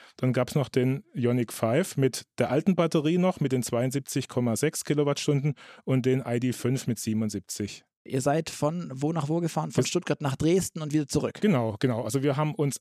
Dann gab es noch den Ioniq 5 mit der alten Batterie noch mit den 72,6 Kilowattstunden und den ID5 mit 77. Ihr seid von wo nach wo gefahren, von Stuttgart nach Dresden und wieder zurück? Genau, genau. Also, wir haben uns